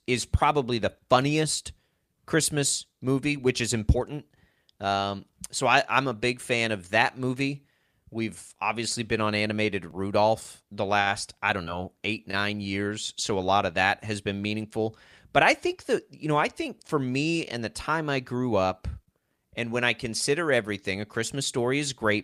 is probably the funniest christmas movie which is important um so i i'm a big fan of that movie we've obviously been on animated rudolph the last i don't know eight nine years so a lot of that has been meaningful but i think that you know i think for me and the time i grew up and when i consider everything a christmas story is